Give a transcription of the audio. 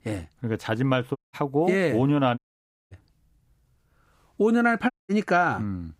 예. 그러니까 자진말소를 하고 예. 5년 안에. 5년 안에 팔면 되니까 음.